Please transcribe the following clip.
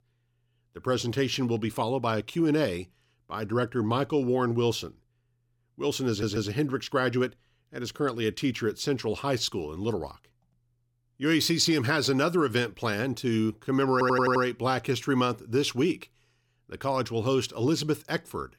The presentation will be followed by a Q&A by director Michael Warren Wilson. Wilson is a Hendricks graduate and is currently a teacher at Central High School in Little Rock. UACCM has another event planned to commemorate Black History Month this week. The college will host Elizabeth Eckford